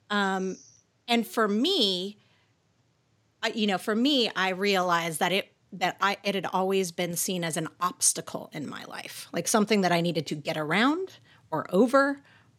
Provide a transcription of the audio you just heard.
and for me, I, you know, for me, I realized that it that I it had always been seen as an obstacle in my life, like something that I needed to get around or over